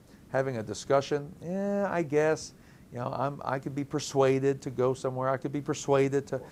having a discussion. Yeah, I guess, you know, I'm I could be persuaded to go somewhere. I could be persuaded to